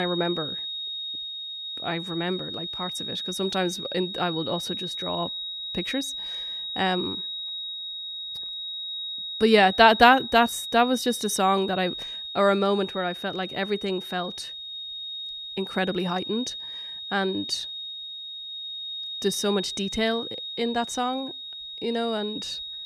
i remember i remember like parts of it because sometimes in, i would also just draw pictures um but yeah that that that's that was just a song that i or a moment where i felt like everything felt incredibly heightened and there's so much detail in that song you know and